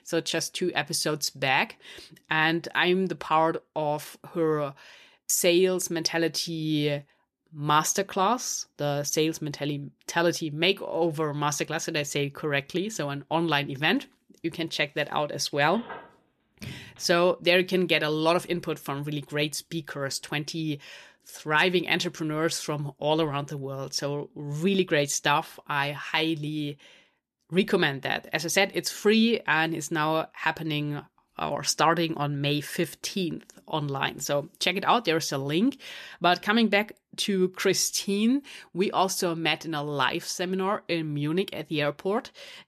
So just two episodes back, and I'm the part of her Sales Mentality Masterclass, the Sales Mentality Makeover Masterclass. Did I say correctly? So an online event. You can check that out as well. So, there you can get a lot of input from really great speakers, 20 thriving entrepreneurs from all around the world. So, really great stuff. I highly recommend that. As I said, it's free and is now happening or starting on May 15th online. So, check it out. There's a link. But coming back, to christine, we also met in a live seminar in munich at the airport,